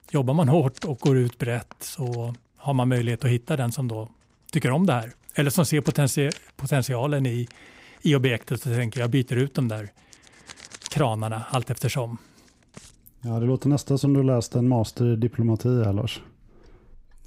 jobbar man hårt och går ut brett så har man möjlighet att hitta den som då tycker om det här. Eller som ser potentia- potentialen i, i objektet och tänker jag byter ut de där kranarna allt eftersom. Ja, det låter nästan som du läste en master i diplomati här, Lars.